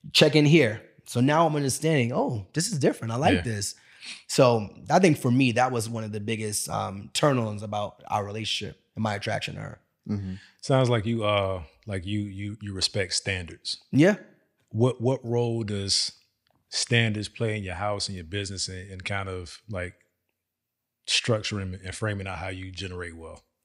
check in here so now i'm understanding oh this is different i like yeah. this so i think for me that was one of the biggest um, turn-ons about our relationship and my attraction to her mm-hmm. sounds like you uh, like you you you respect standards yeah what what role does standards play in your house and your business and kind of like structuring and framing out how you generate